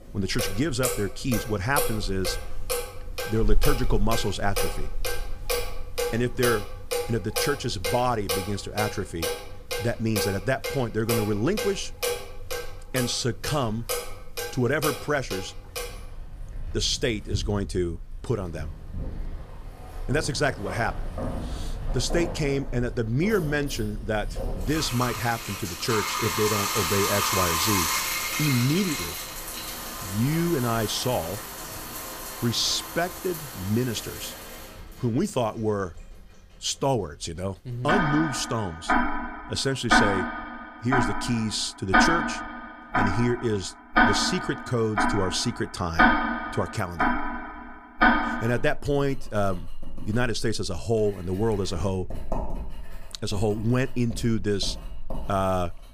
when the church gives up their keys what happens is their liturgical muscles atrophy and if they're, and if the church's body begins to atrophy that means that at that point they're going to relinquish and succumb to whatever pressures the state is going to put on them and that's exactly what happened the state came and at the mere mention that this might happen to the church if they don't obey x y or z immediately you and i saw respected ministers whom we thought were stalwarts you know mm-hmm. unmoved stones essentially say here's the keys to the church and here is the secret codes to our secret time to our calendar and at that point um, the united states as a whole and the world as a whole as a whole went into this